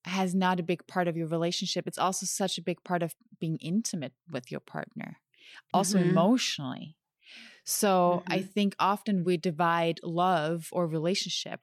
has not a big part of your relationship. It's also such a big part of being intimate with your partner, also mm-hmm. emotionally. So mm-hmm. I think often we divide love or relationship